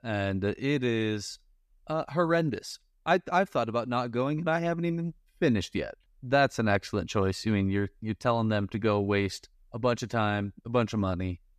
and it is uh, horrendous. I I've thought about not going, and I haven't even finished yet. That's an excellent choice. I mean, you're you telling them to go waste a bunch of time, a bunch of money,